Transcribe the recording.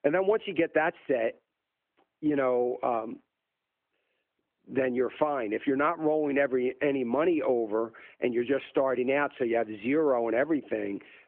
and then once you get that set you know um then you're fine. If you're not rolling every any money over and you're just starting out, so you have zero and everything,